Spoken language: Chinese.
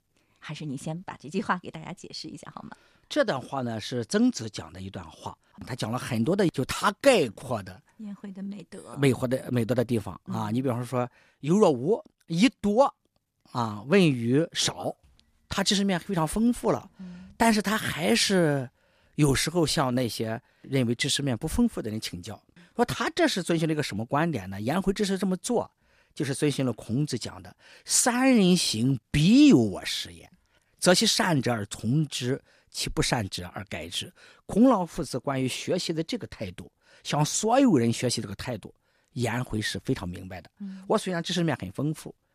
。还是你先把这句话给大家解释一下好吗？这段话呢是曾子讲的一段话、嗯，他讲了很多的，就他概括的颜回的美德、美德的美德的地方、嗯、啊。你比方说,说，有若无，一多，啊，问于少、嗯，他知识面非常丰富了、嗯，但是他还是有时候向那些认为知识面不丰富的人请教。说他这是遵循了一个什么观点呢？颜回这是这么做，就是遵循了孔子讲的“三人行，必有我师焉，择其善者而从之。”其不善者而改之。孔老夫子关于学习的这个态度，向所有人学习这个态度，颜回是非常明白的。我虽然知识面很丰富